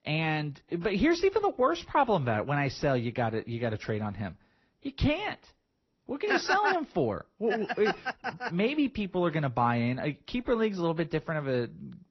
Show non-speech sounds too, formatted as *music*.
And but here's even the worst problem about it. When I sell, you got to you got to trade on him. You can't. What can you sell *laughs* him for? Well, *laughs* maybe people are going to buy in. Keeper league's a little bit different of a,